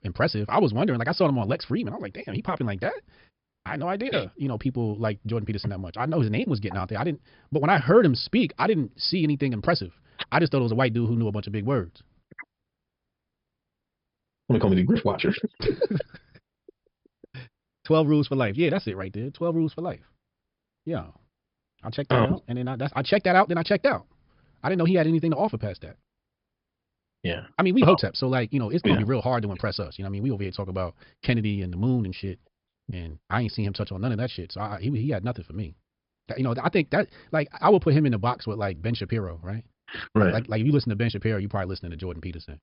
impressive. I was wondering, like, I saw them on Lex Freeman. I was like, damn, he popping like that. I had no idea. You know, people like Jordan Peterson that much. I know his name was getting out there. I didn't, but when I heard him speak, I didn't see anything impressive. I just thought it was a white dude who knew a bunch of big words. Let me call me the Griff Watcher. 12 rules for life yeah that's it right there 12 rules for life yeah i checked that um, out and then I that's i checked that out then i checked out i didn't know he had anything to offer past that yeah i mean we hotep so like you know it's gonna yeah. be real hard to impress us you know what i mean we over here talk about kennedy and the moon and shit and i ain't seen him touch on none of that shit so I, I, he, he had nothing for me you know, I think that, like, I will put him in the box with like Ben Shapiro, right? Right. Like, like if you listen to Ben Shapiro, you' probably listening to Jordan Peterson.